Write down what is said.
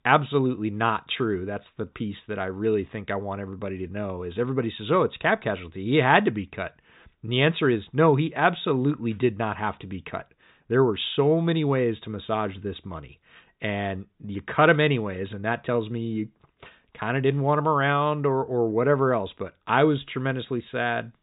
absolutely not true. That's the piece that I really think I want everybody to know is everybody says, oh, it's a cap casualty. He had to be cut. And the answer is no, he absolutely did not have to be cut. There were so many ways to massage this money. And you cut him anyways. And that tells me you kind of didn't want him around or, or whatever else. But I was tremendously sad.